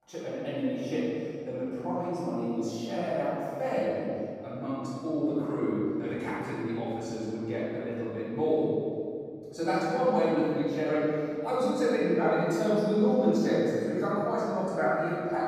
an enemy ship, then the prize money was shared out fairly amongst all the crew, though the captain and the officers would get a little bit more. So that's one way of looking at sharing. I was also thinking about it in terms of the Normans, James, because we've done quite a lot about the